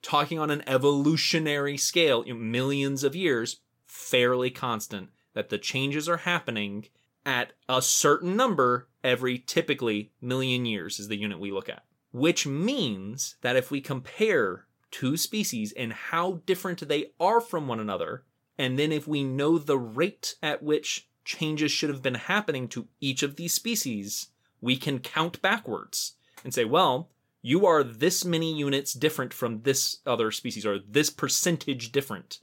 talking on an evolutionary scale, you know, millions of years, fairly constant, that the changes are happening at a certain number every typically million years is the unit we look at. Which means that if we compare two species and how different they are from one another, and then if we know the rate at which changes should have been happening to each of these species, we can count backwards and say, well, you are this many units different from this other species, or this percentage different